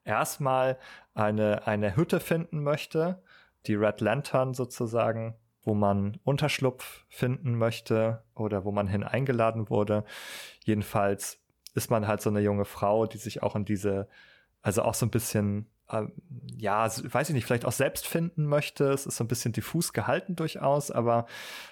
erstmal eine, eine Hütte finden möchte, die Red Lantern sozusagen, wo man Unterschlupf finden möchte oder wo man hin eingeladen wurde. Jedenfalls ist man halt so eine junge Frau, die sich auch in diese, also auch so ein bisschen ja, weiß ich nicht, vielleicht auch selbst finden möchte. Es ist so ein bisschen diffus gehalten durchaus, aber